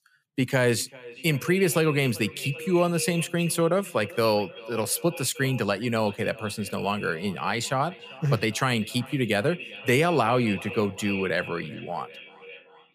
because in previous Lego games, they keep you on the same screen, sort of. Like they'll it'll split the screen to let you know, okay, that person's no longer in eye shot, mm-hmm. but they try and keep you together. They allow you to go do whatever you want.